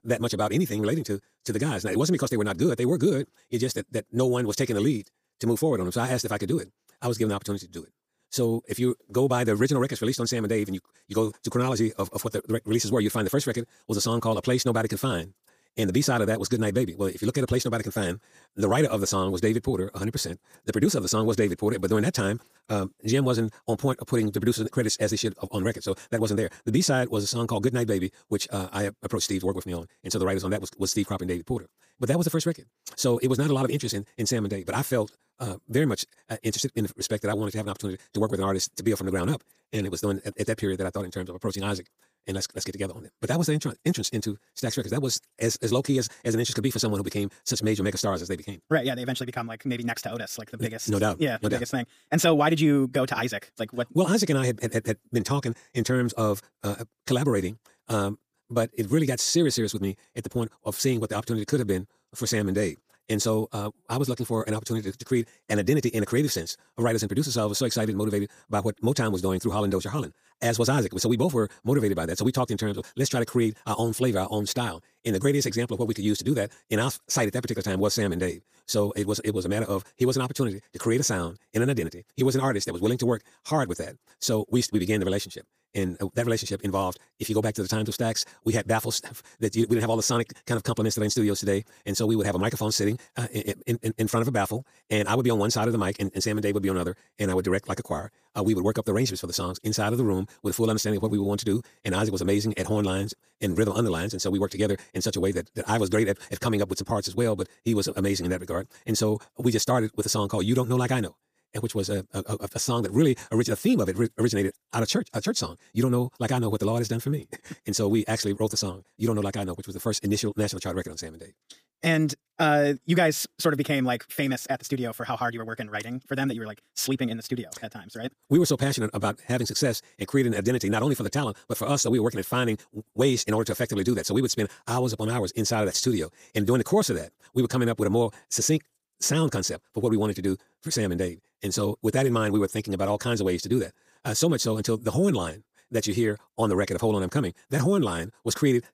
that much about anything relating to to the guys. Now, it wasn't because they were not good. They were good. It's just that that no one was taking the lead to move forward on them. So I asked if I could do it. I was given the opportunity to do it. So if you go by the original records released on Sam and Dave, and you you go to chronology of, of what the re- releases were, you'd find the first record was a song called "'A Place Nobody Can Find." And the B side of that was, "'Good Night, Baby.'" Well, if you look at "'A Place Nobody Can Find," the writer of the song was david porter 100% the producer of the song was david porter but during that time um, jim wasn't on point of putting the producers credits as they should of, on record so that wasn't there the b-side was a song called good night baby which uh, i approached steve to work with me on and so the writers on that was, was steve cropper and david porter but that was the first record so it was not a lot of interest in, in sam and dave but i felt uh, very much uh, interested in the respect that I wanted to have an opportunity to, to work with an artist to build from the ground up, and it was doing at, at that period that I thought in terms of approaching Isaac, and let's let's get together on them. But that was the entr- entrance into Stax Records. That was as as low key as, as an interest could be for someone who became such major mega stars as they became. Right. Yeah. They eventually become like maybe next to Otis, like the biggest. No, no doubt. Yeah. No the doubt. Biggest thing and so why did you go to isaac like what well isaac and i had had, had been talking in terms of uh, collaborating um, but it really got serious serious with me at the point of seeing what the opportunity could have been for sam and dave and so uh, i was looking for an opportunity to, to create an identity in a creative sense writers and producers of was so excited and motivated by what Motown was doing through Holland Dozier Holland, as was Isaac. So we both were motivated by that. So we talked in terms of let's try to create our own flavor, our own style. And the greatest example of what we could use to do that in our sight at that particular time was Sam and Dave. So it was it was a matter of he was an opportunity to create a sound and an identity. He was an artist that was willing to work Hard with that, so we we began the relationship, and uh, that relationship involved. If you go back to the times of stacks, we had baffles that you, we didn't have all the sonic kind of compliments that are in studios today, and so we would have a microphone sitting uh, in, in in in front of a baffle, and I would be on one side of the mic, and, and Sam and Dave would be on another, and I would direct like a choir. Uh, we would work up the arrangements for the songs inside of the room, with a full understanding of what we would want to do. And Isaac was amazing at horn lines, and rhythm underlines. And so we worked together in such a way that, that I was great at at coming up with some parts as well, but he was amazing in that regard. And so we just started with a song called "You Don't Know Like I Know," and which was a a a, a song that really a origi- the theme of it re- originated out of church a church song you don't know like i know what the lord has done for me and so we actually wrote the song you don't know like i know which was the first initial national chart record on sam and dave and uh you guys sort of became like famous at the studio for how hard you were working writing for them that you were like sleeping in the studio at times right we were so passionate about having success and creating an identity, not only for the talent, but for us, that so we were working at finding ways in order to effectively do that. So we would spend hours upon hours inside of that studio. And during the course of that, we were coming up with a more succinct sound concept for what we wanted to do for Sam and Dave. And so, with that in mind, we were thinking about all kinds of ways to do that. Uh, so much so until the horn line that you hear on the record of "Hold On, I'm Coming." That horn line was created